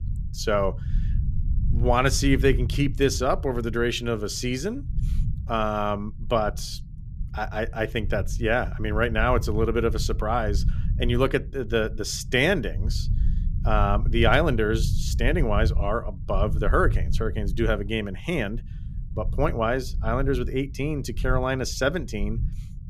So want to see if they can keep this up over the duration of a season. Um, but I, I think that's yeah. I mean right now it's a little bit of a surprise. And you look at the the, the standings. Um, the Islanders standing wise are above the Hurricanes. Hurricanes do have a game in hand, but point wise Islanders with 18 to Carolina 17,